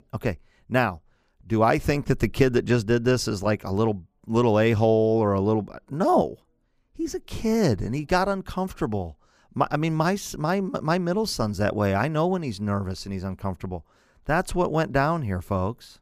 Okay. Now, do I think that the kid that just did this is like a little little a-hole or a little no. He's a kid and he got uncomfortable. My, I mean, my my my middle son's that way. I know when he's nervous and he's uncomfortable. That's what went down here, folks.